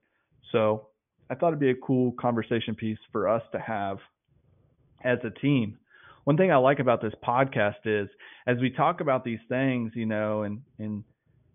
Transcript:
so I thought it'd be a cool conversation piece for us to have as a team one thing i like about this podcast is as we talk about these things you know and and